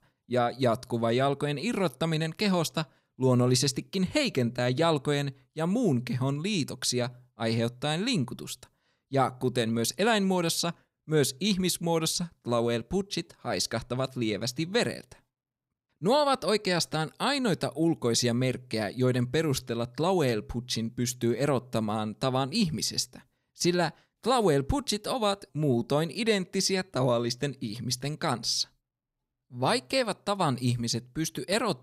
ja jatkuva jalkojen irrottaminen kehosta luonnollisestikin heikentää jalkojen ja muun kehon liitoksia aiheuttaen linkutusta, ja kuten myös eläinmuodossa, myös ihmismuodossa Lauel Putschit haiskahtavat lievästi vereltä. Nuovat oikeastaan ainoita ulkoisia merkkejä, joiden perusteella Tlauel Putsin pystyy erottamaan tavan ihmisestä, sillä Tlauel Putsit ovat muutoin identtisiä tavallisten ihmisten kanssa. Vaikeavat tavan ihmiset pysty